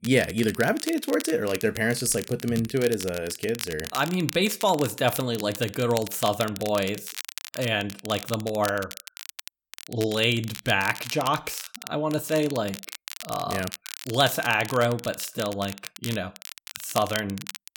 yeah either gravitated towards it or like their parents just like put them into it as uh, as kids or i mean baseball was definitely like the good old southern boys and like the more laid back jocks i want to say like uh yeah. less aggro but still like you know southern